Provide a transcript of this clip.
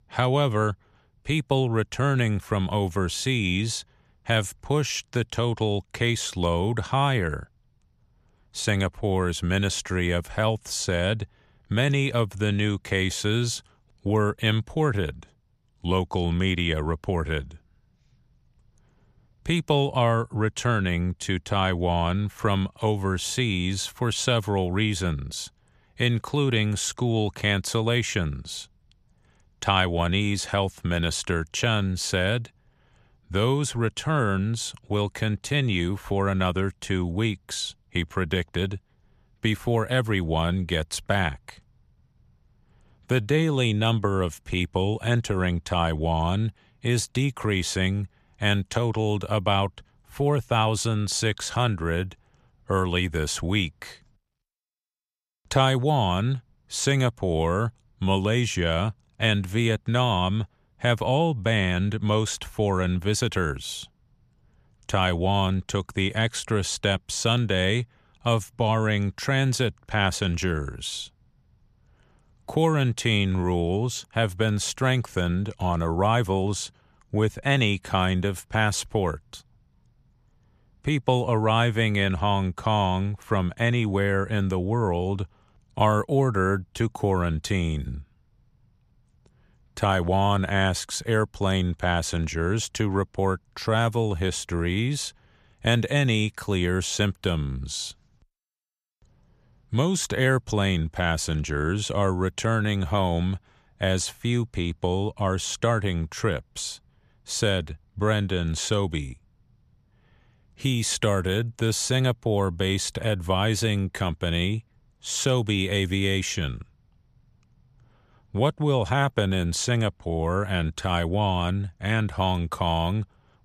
However, people returning from overseas have pushed the total caseload higher. Singapore's Ministry of Health said many of the new cases were imported, local media reported. People are returning to Taiwan from overseas for several reasons, including school cancellations. Taiwanese Health Minister Chen said, Those returns will continue for another two weeks, he predicted, before everyone gets back. The daily number of people entering Taiwan is decreasing and totaled about 4,600 early this week. Taiwan, Singapore, Malaysia, and Vietnam have all banned most foreign visitors. Taiwan took the extra step Sunday of barring transit passengers. Quarantine rules have been strengthened on arrivals with any kind of passport. People arriving in Hong Kong from anywhere in the world are ordered to quarantine taiwan asks airplane passengers to report travel histories and any clear symptoms most airplane passengers are returning home as few people are starting trips said brendan sobi he started the singapore based advising company sobi aviation what will happen in Singapore and Taiwan and Hong Kong